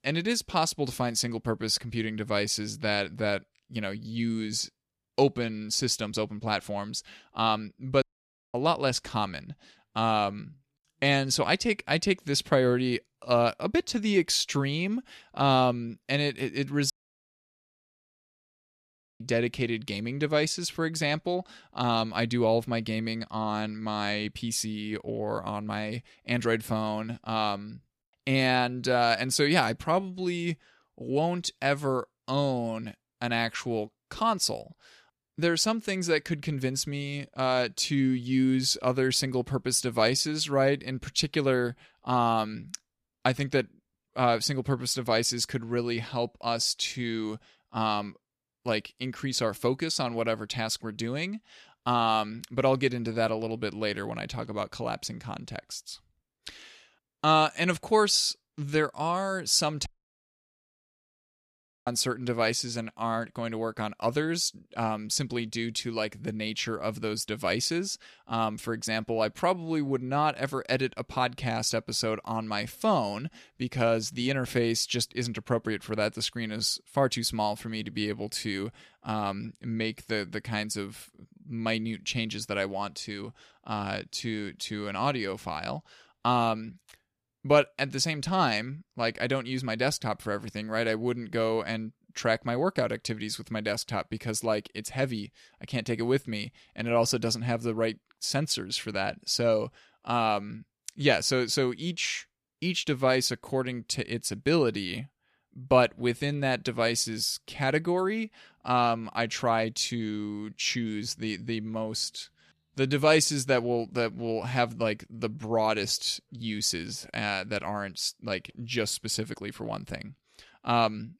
and it is possible to find single- purpose computing devices that that you know use, open systems open platforms um but a lot less common um and so i take i take this priority a uh, a bit to the extreme um and it, it it results dedicated gaming devices for example um i do all of my gaming on my pc or on my android phone um and uh and so yeah i probably won't ever own an actual console there are some things that could convince me uh, to use other single purpose devices right in particular um, i think that uh, single purpose devices could really help us to um, like increase our focus on whatever task we're doing um, but i'll get into that a little bit later when i talk about collapsing contexts uh, and of course there are some tasks on certain devices and aren't going to work on others, um, simply due to like the nature of those devices. Um, for example, I probably would not ever edit a podcast episode on my phone because the interface just isn't appropriate for that. The screen is far too small for me to be able to um, make the the kinds of minute changes that I want to uh, to to an audio file. Um, but at the same time, like I don't use my desktop for everything, right? I wouldn't go and track my workout activities with my desktop because like it's heavy, I can't take it with me, and it also doesn't have the right sensors for that. So, um yeah, so so each each device according to its ability, but within that device's category, um I try to choose the the most the devices that will that will have like the broadest uses uh, that aren't like just specifically for one thing, um,